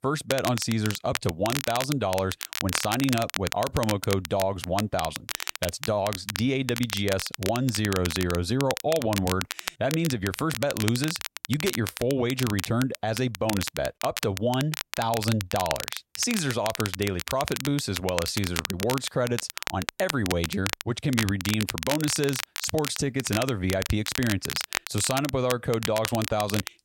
first bet on Caesars up to $1000 when signing up with our promo code DOGS1000. That's DOGS DAWGS 1000 all one word. That means if your first bet loses, you get your full wager returned as a bonus bet up to 1 $1000. Caesars offers daily profit boosts as well as Caesars Rewards credits on every wager, which can be redeemed for bonuses, sports tickets, and other VIP experiences. So sign up with our code DOGS1000,